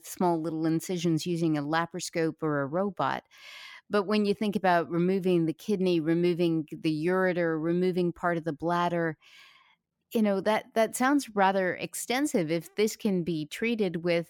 small little incisions using a laparoscope or a robot. But when you think about removing the kidney, removing the ureter, removing part of the bladder, you know that, that sounds rather extensive if this can be treated with